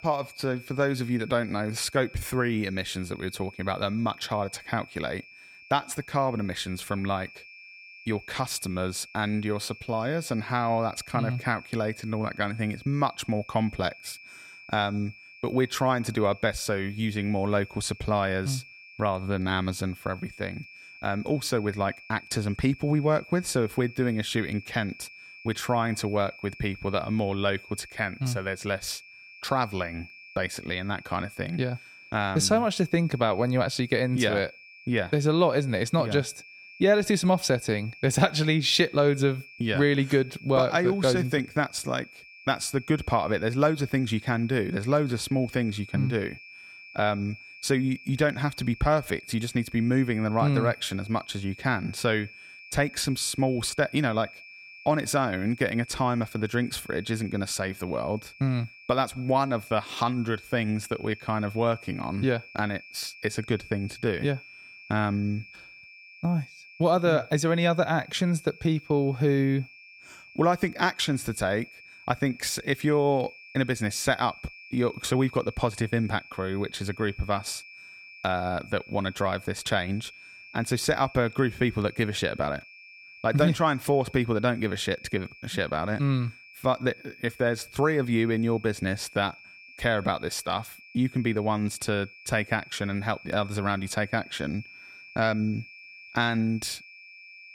part of, so for those of you that don't know, the scope three emissions that we were talking about, they're much harder to calculate. That's the carbon emissions from like your customers and your suppliers and how that's kind mm. of calculated and all that kind of thing. It's much more complex. Um, but we're trying to do our best. So, using more local suppliers mm. rather than Amazon for everything. Um, also, with like actors and people we work with. So, if we're doing a shoot in Kent, we're trying to work with people that are more local to Kent. Mm. So, there's less traveling, basically, and that kind of thing. Yeah. Um, there's so much to think about when you actually get into yeah. it. Yeah. There's a lot, isn't it? It's not yeah. just, yeah, let's do some offsetting. There's actually shitloads of yeah. really good work. But I also into- think that's like that's the good part of it. There's loads of things you can do. There's loads of small things you can mm. do. Um, so you, you don't have to be perfect, you just need to be moving in the right mm. direction as much as you can. So take some small step you know, like on its own, getting a timer for the drinks fridge isn't gonna save the world. Mm. But that's one of the hundred things that we're kind of working on. Yeah. And it's it's a good thing to do. Yeah um nice what other yeah. is there any other actions that people who well i think actions to take i think if you're in a business set up your so we've got the positive impact crew which is a group of us uh that want to drive this change and so set up a group of people that give a shit about it like don't try and force people that don't give a shit to give a shit about it mm. but if there's 3 of you in your business that care about this stuff you can be the ones to take action and help the others around you take action um, and